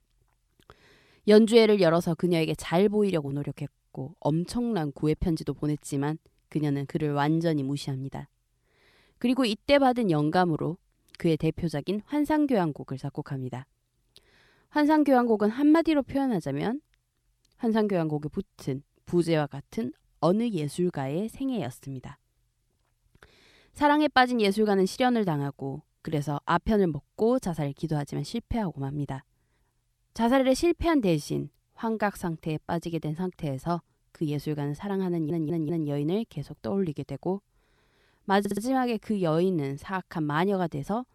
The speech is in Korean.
연주회를 열어서 그녀에게 잘 보이려고 노력했고 엄청난 구애편지도 보냈지만 그녀는 그를 완전히 무시합니다. 그리고 이때 받은 영감으로 그의 대표작인 환상교향곡을 작곡합니다. 환상교향곡은 한마디로 표현하자면 환상교향곡에 붙은 부제와 같은 어느 예술가의 생애였습니다. 사랑에 빠진 예술가는 시련을 당하고 그래서 아편을 먹고 자살을 기도하지만 실패하고 맙니다. 자살에 실패한 대신 환각 상태에 빠지게 된 상태에서 그 예술가는 사랑하는 여인을 계속 떠올리게 되고 마지막에 그 여인은 사악한 마녀가 돼서